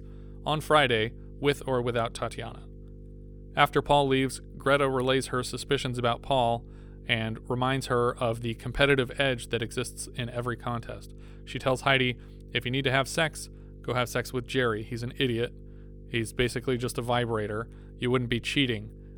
on Friday with or without Tatiana. After Paul leaves, Greta relays her suspicions about Paul and reminds her of the competitive edge that exists in every contest. She tells Heidi, If you need to have sex, go have sex with Jerry. He's an idiot, he's basically just a vibrator. You wouldn't be cheating,